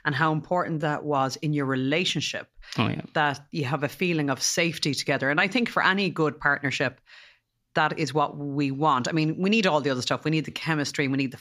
and how important that was in your relationship. Oh, yeah. That you have a feeling of safety together, and I think for any good partnership. That is what we want. I mean, we need all the other stuff. We need the chemistry. We need the